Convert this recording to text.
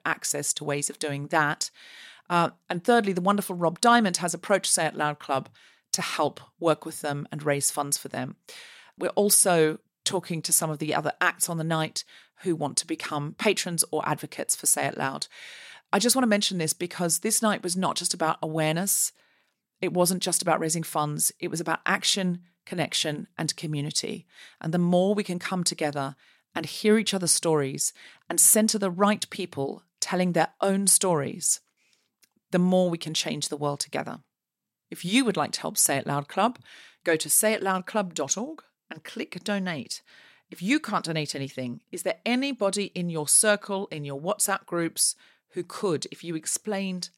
access to ways of doing that. Uh, And thirdly, the wonderful Rob Diamond has approached Say It Loud Club. To help work with them and raise funds for them. We're also talking to some of the other acts on the night who want to become patrons or advocates for Say It Loud. I just want to mention this because this night was not just about awareness, it wasn't just about raising funds, it was about action, connection, and community. And the more we can come together and hear each other's stories and centre the right people telling their own stories, the more we can change the world together. If you would like to help Say It Loud Club, go to sayitloudclub.org and click donate. If you can't donate anything, is there anybody in your circle, in your WhatsApp groups, who could if you explained